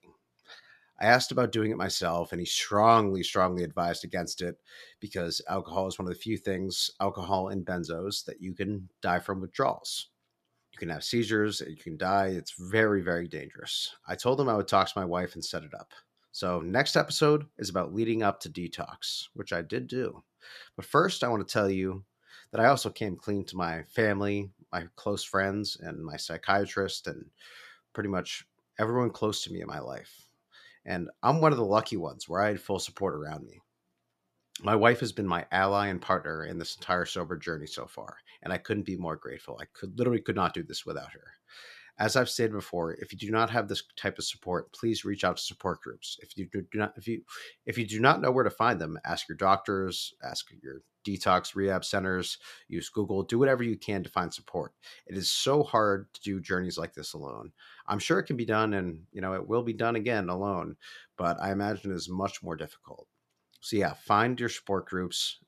I asked about doing it myself, and he strongly, strongly advised against it because alcohol is one of the few things alcohol and benzos that you can die from withdrawals. You can have seizures, and you can die. It's very, very dangerous. I told him I would talk to my wife and set it up. So, next episode is about leading up to detox, which I did do. But first, I want to tell you that I also came clean to my family, my close friends and my psychiatrist and pretty much everyone close to me in my life. And I'm one of the lucky ones where I had full support around me. My wife has been my ally and partner in this entire sober journey so far and I couldn't be more grateful. I could literally could not do this without her. As I've said before, if you do not have this type of support, please reach out to support groups. If you do not, if you, if you do not know where to find them, ask your doctors, ask your detox rehab centers, use Google, do whatever you can to find support. It is so hard to do journeys like this alone. I'm sure it can be done, and you know it will be done again alone, but I imagine it's much more difficult. So, yeah, find your support groups